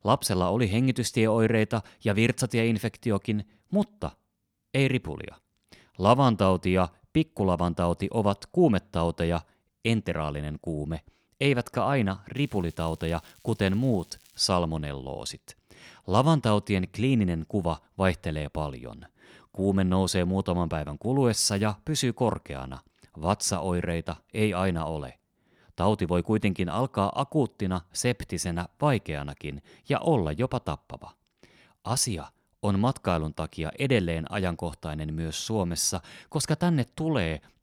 Lapsella oli hengitystieoireita ja virtsatieinfektiokin, mutta ei ripulia. Lavantauti ja pikkulavantauti ovat kuumetauteja, enteraalinen kuume, eivätkä aina ripulitauteja, kuten muut salmonelloosit. Lavantautien kliininen kuva vaihtelee paljon. Kuume nousee muutaman päivän kuluessa ja pysyy korkeana. Vatsaoireita ei aina ole. Tauti voi kuitenkin alkaa akuuttina, septisenä, vaikeanakin ja olla jopa tappava. Asia on matkailun takia edelleen ajankohtainen myös Suomessa, koska tänne tulee